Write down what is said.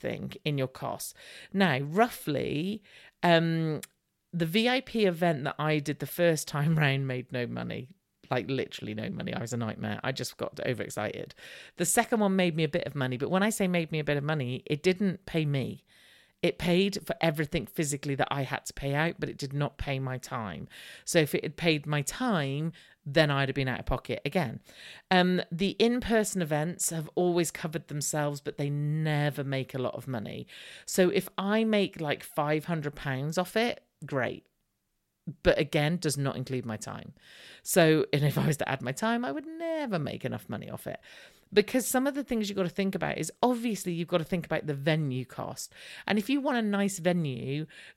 in your cost now roughly um, the vip event that i did the first time around made no money like literally no money i was a nightmare i just got overexcited the second one made me a bit of money but when i say made me a bit of money it didn't pay me it paid for everything physically that I had to pay out, but it did not pay my time. So, if it had paid my time, then I'd have been out of pocket again. Um, the in person events have always covered themselves, but they never make a lot of money. So, if I make like £500 off it, great. But again, does not include my time. So, and if I was to add my time, I would never make enough money off it. Because some of the things you've got to think about is obviously you've got to think about the venue cost. And if you want a nice venue,